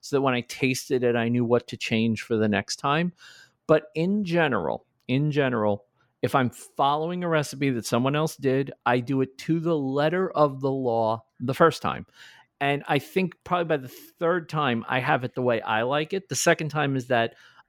so that when I tasted it, I knew what to change for the next time. But in general, in general, if I'm following a recipe that someone else did, I do it to the letter of the law the first time and i think probably by the third time i have it the way i like it the second time is that